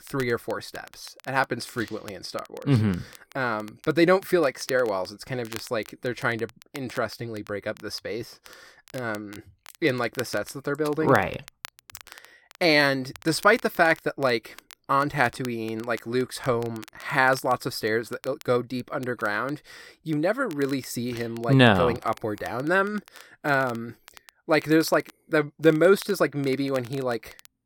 three or four steps. It happens frequently in Star Wars. Mm-hmm. Um, but they don't feel like stairwells, it's kind of just like they're trying to interestingly break up the space. Um, in like the sets that they're building, right? And despite the fact that like on Tatooine, like Luke's home has lots of stairs that go deep underground, you never really see him like no. going up or down them. Um, like there's like the the most is like maybe when he like